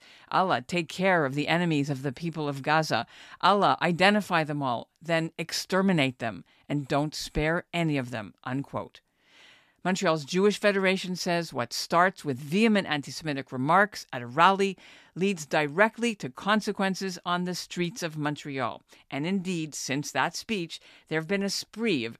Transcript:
Allah, take care of the enemies of the people of Gaza. Allah, identify them all, then exterminate them and don't spare any of them. Unquote. Montreal's Jewish Federation says what starts with vehement anti Semitic remarks at a rally leads directly to consequences on the streets of Montreal. And indeed, since that speech, there have been a spree of